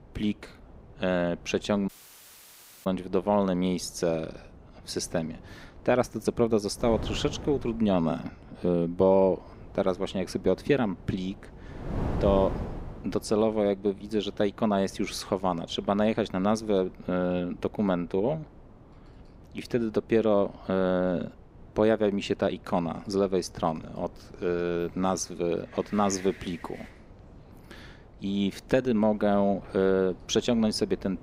plik przeciągnąć w dowolne miejsce w systemie. Teraz to, co prawda, zostało troszeczkę utrudnione, bo teraz, właśnie jak sobie otwieram plik, to. Docelowo, jakby widzę, że ta ikona jest już schowana. Trzeba najechać na nazwę dokumentu, i wtedy dopiero pojawia mi się ta ikona z lewej strony od nazwy, od nazwy pliku. I wtedy mogę przeciągnąć sobie ten